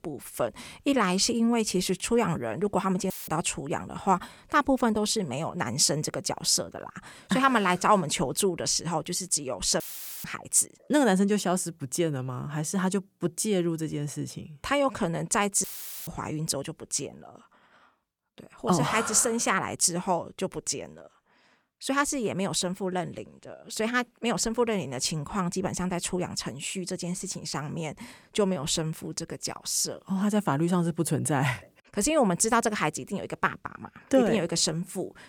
部分。一来是因为其实出养人如果他们今天走到出养的话，大部分都是没有男生这个角色的啦，所以他们来找我们求助的时候，就是只有生孩子，那个男生就消失不见了吗？还是他就不介入这件事情？他有可能在知怀孕之后就不见了。对，或是孩子生下来之后就不见了，oh. 所以他是也没有生父认领的，所以他没有生父认领的情况，基本上在出养程序这件事情上面就没有生父这个角色哦，oh, 他在法律上是不存在。可是因为我们知道这个孩子一定有一个爸爸嘛，對一定有一个生父